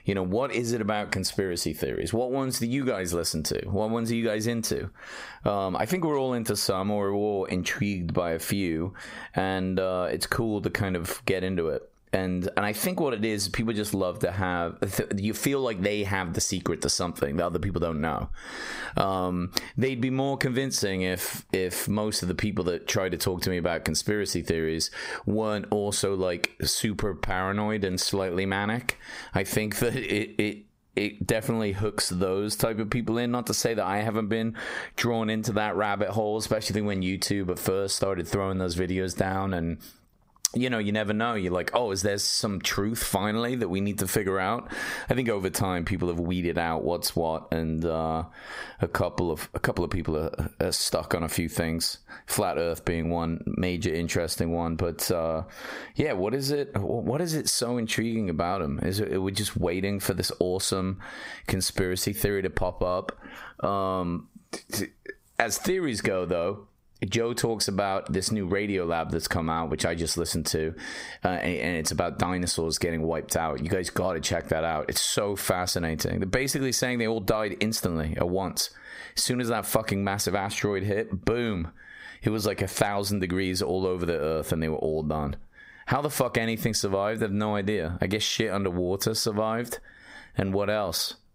You know, what is it about conspiracy theories? What ones do you guys listen to? What ones are you guys into? Um, i think we're all into some or we all intrigued by a few and uh, it's cool to kind of get into it and And i think what it is people just love to have th- you feel like they have the secret to something that other people don't know um, they'd be more convincing if, if most of the people that try to talk to me about conspiracy theories weren't also like super paranoid and slightly manic i think that it, it, it definitely hooks those type of people in not to say that i haven't been drawn into that rabbit hole especially when youtube at first started throwing those videos down and you know you never know you're like oh is there some truth finally that we need to figure out i think over time people have weeded out what's what and uh a couple of a couple of people are, are stuck on a few things flat earth being one major interesting one but uh yeah what is it what is it so intriguing about him is it are we are just waiting for this awesome conspiracy theory to pop up um, as theories go, though, Joe talks about this new radio lab that's come out, which I just listened to, uh, and, and it's about dinosaurs getting wiped out. You guys gotta check that out. It's so fascinating. They're basically saying they all died instantly at once. As soon as that fucking massive asteroid hit, boom, it was like a thousand degrees all over the earth and they were all done. How the fuck anything survived? I have no idea. I guess shit underwater survived. And what else?